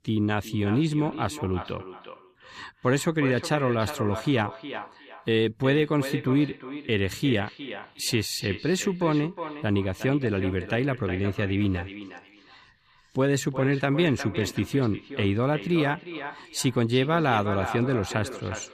predistin- absoluto. Por eso, querida Charo, la astrología eh, puede constituir herejía si se presupone la negación de la libertad y la providencia divina. Puede suponer también superstición e idolatría si conlleva la adoración de los astros.